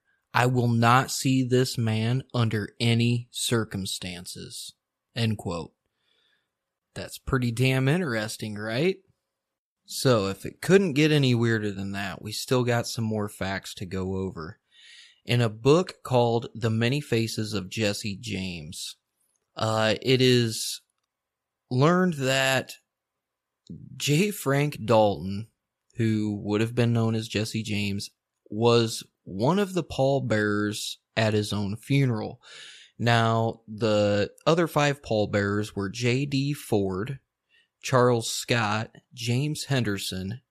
i will not see this man under any circumstances end quote. that's pretty damn interesting right so if it couldn't get any weirder than that we still got some more facts to go over in a book called the many faces of jesse james. uh it is learned that j frank dalton who would have been known as jesse james was. One of the pallbearers at his own funeral. Now the other five pallbearers were J.D. Ford, Charles Scott, James Henderson,